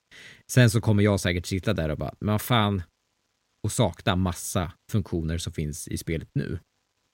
Sen så kommer jag säkert sitta där och bara, men vad fan och sakta massa funktioner som finns i spelet nu.